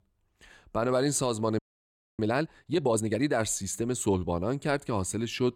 بنابراین سازمان ملل یه بازنگری در سیستم صلحبانان کرد که حاصل